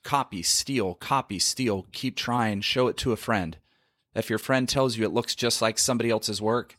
copy, steal, copy, steal, keep trying, show it to a friend. If your friend tells you it looks just like somebody else's work,